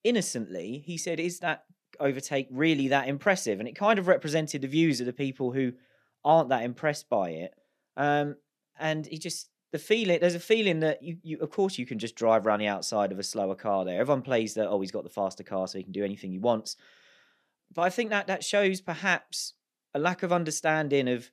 innocently. He said, "Is that overtake really that impressive?" And it kind of represented the views of the people who aren't that impressed by it. Um, and he just the feeling. There's a feeling that you, you, of course, you can just drive around the outside of a slower car. There, everyone plays that. Oh, he's got the faster car, so he can do anything he wants. But I think that that shows perhaps a lack of understanding of